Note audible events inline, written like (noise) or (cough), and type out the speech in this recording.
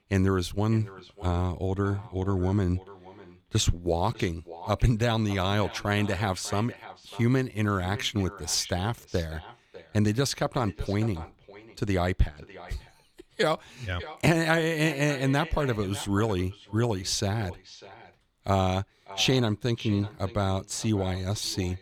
And there was one, uh, older, older woman just walking, up and down the aisle, trying to have some human interaction with the staff there, and they just kept on pointing to the ipad (laughs) you know? yeah yeah and, and and that part of it was really really sad uh, Shane, I'm thinking about c y s c